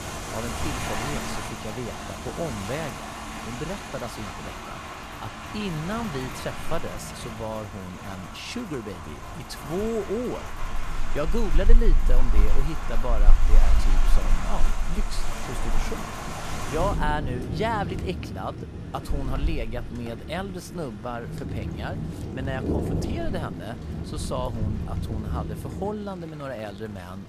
av en tillfällighet så fick jag veta på omvägar. Hon berättade alltså inte detta att innan vi träffades så var hon en sugar baby i två år. Jag googlade lite om det och hittade bara att det är typ som ja lyxprostitution. Jag är nu jävligt äcklad att hon har legat med äldre snubbar för pengar, men när jag konfronterade henne så sa hon att hon hade förhållande med några äldre män